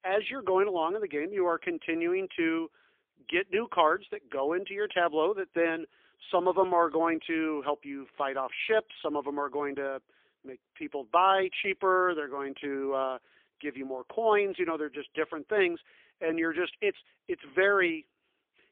as you're going along in the game, you are continuing to get new cards that go into your tableau that then some of them are going to help you fight off ships. Some of them are going to make people buy cheaper. They're going to. Uh, give you more coins, you know they're just different things and you're just it's it's very